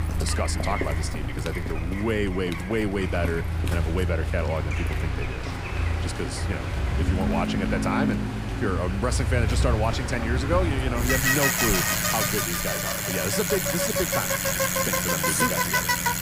discuss and talk about this team because I think they're way, way, way, way better and have a way better catalog than people think they do. Just because you know, if you weren't watching at that time, and if you're a wrestling fan that just started watching ten years ago, you you know, you have no clue how good these guys are. But yeah, this is a big this is a big time thing for them to be so- back together.